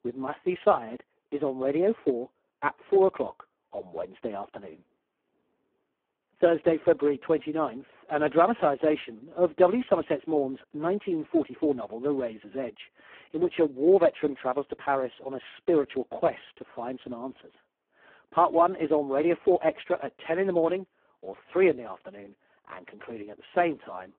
with Matthew Syed is on Radio Four at four o'clock on Wednesday afternoon. Thursday, February 29th, and a dramatisation of W. Somerset's Maugham's 1944 novel The Razor's Edge, in which a war veteran travels to Paris on a spiritual quest to find some answers. Part one is on Radio 4 Extra at ten in the morning, or three in the afternoon, and concluding at the same time